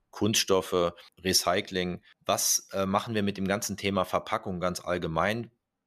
Kunststoffe, Recycling? Was äh, machen wir mit dem ganzen Thema Verpackung ganz allgemein?